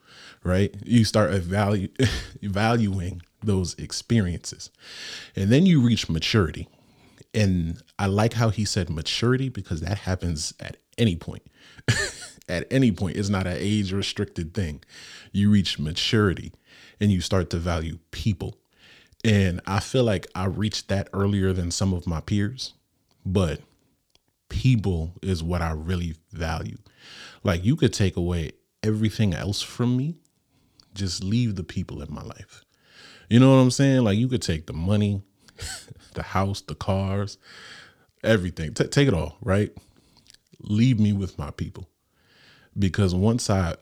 right you start valuing Those experiences. And then you reach maturity. And I like how he said maturity because that happens at any point. at any point, it's not an age restricted thing. You reach maturity and you start to value people. And I feel like I reached that earlier than some of my peers, but people is what I really value. Like you could take away everything else from me, just leave the people in my life. You know what I'm saying? Like you could take the money, the house, the cars, everything. T- take it all, right? Leave me with my people. Because once I,